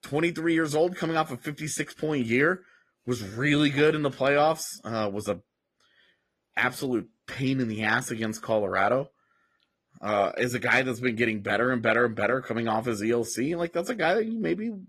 23 years old, coming off a fifty six point year, was really good in the playoffs. Uh was a absolute pain in the ass against Colorado. Uh is a guy that's been getting better and better and better coming off his ELC, like that's a guy that you maybe